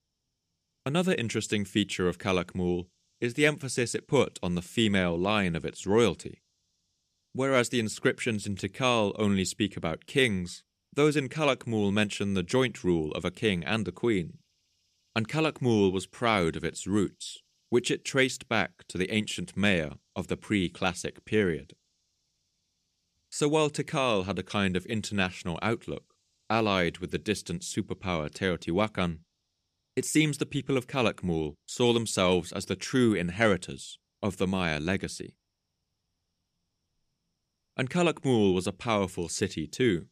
Another interesting feature of Calakmul is the emphasis it put on the female line of its royalty. Whereas the inscriptions in Tikal only speak about kings, those in Calakmul mention the joint rule of a king and a queen, and Calakmul was proud of its roots, which it traced back to the ancient maya of the pre-classic period. So while Tikal had a kind of international outlook allied with the distant superpower Teotihuacan it seems the people of Calakmul saw themselves as the true inheritors of the Maya legacy And Calakmul was a powerful city too